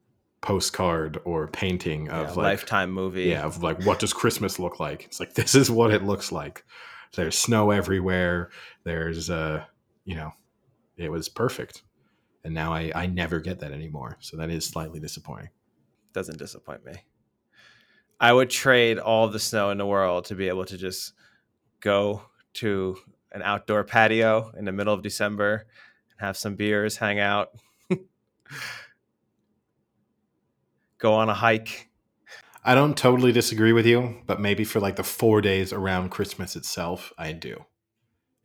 postcard or painting of yeah, like lifetime movie yeah, of like, what does Christmas look like? It's like, this is what it looks like. So there's snow everywhere. There's uh, you know, it was perfect. And now I, I never get that anymore. So that is slightly disappointing. Doesn't disappoint me. I would trade all the snow in the world to be able to just go to an outdoor patio in the middle of December and have some beers, hang out, go on a hike i don't totally disagree with you but maybe for like the four days around christmas itself i do you